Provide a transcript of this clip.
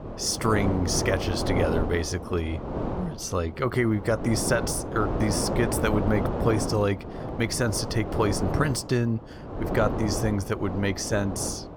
string sketches together, basically, where it's like, okay, we've got these sets or these skits that would make place to like make sense to take place in Princeton. We've got these things that would make sense,